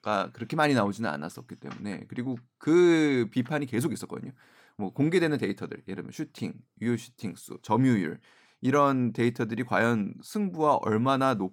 그렇게 많이 나오지는 않았었기 때문에, 그리고 그 비판이 계속 있었거든요. 뭐, 공개되는 데이터들, 예를 들면 슈팅, 유효슈팅 수, 점유율, 이런 데이터들이 과연 승부와 얼마나